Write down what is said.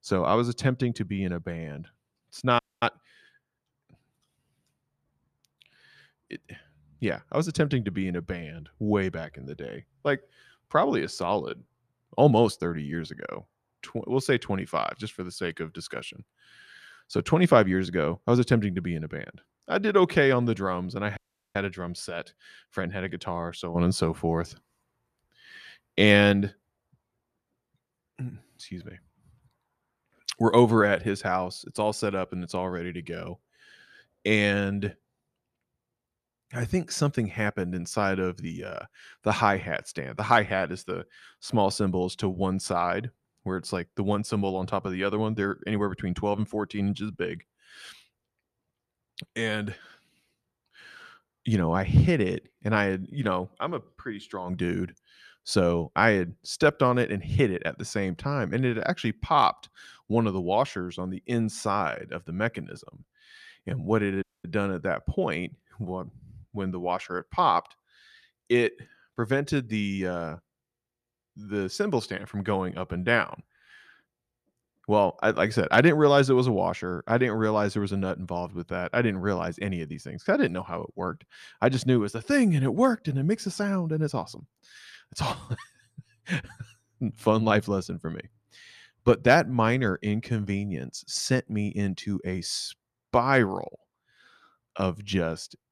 so i was attempting to be in a band it's not Yeah, I was attempting to be in a band way back in the day, like probably a solid almost 30 years ago. We'll say 25, just for the sake of discussion. So, 25 years ago, I was attempting to be in a band. I did okay on the drums and I had a drum set. Friend had a guitar, so on and so forth. And, excuse me, we're over at his house. It's all set up and it's all ready to go. And, i think something happened inside of the uh the hi-hat stand the hi-hat is the small symbols to one side where it's like the one symbol on top of the other one they're anywhere between 12 and 14 inches big and you know i hit it and i had you know i'm a pretty strong dude so i had stepped on it and hit it at the same time and it actually popped one of the washers on the inside of the mechanism and what it had done at that point what well, when the washer it popped it prevented the uh the symbol stand from going up and down well I, like i said i didn't realize it was a washer i didn't realize there was a nut involved with that i didn't realize any of these things i didn't know how it worked i just knew it was a thing and it worked and it makes a sound and it's awesome it's all fun life lesson for me but that minor inconvenience sent me into a spiral of just